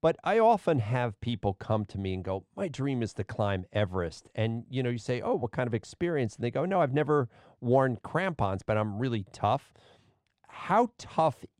But I often have people come to me and go, "My dream is to climb Everest," and you know, you say, "Oh, what kind of experience?" And they go, "No, I've never worn crampons, but I'm really tough." How tough